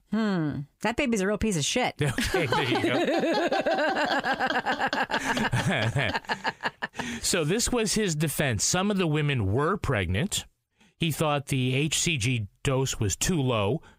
Hmm. That baby's a real piece of shit. okay, there you go. so this was his defense. Some of the women were pregnant. He thought the HCG dose was too low